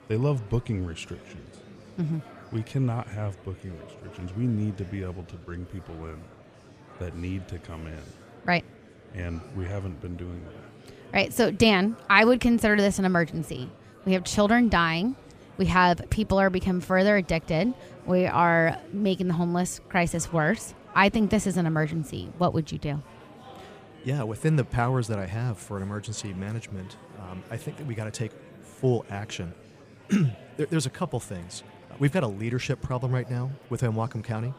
they love booking restrictions mm-hmm. we cannot have booking restrictions we need to be able to bring people in that need to come in right and we haven't been doing that. Right, so Dan, I would consider this an emergency. We have children dying, we have people are becoming further addicted, we are making the homeless crisis worse. I think this is an emergency, what would you do? Yeah, within the powers that I have for an emergency management, um, I think that we gotta take full action. there, there's a couple things. We've got a leadership problem right now within Whatcom County,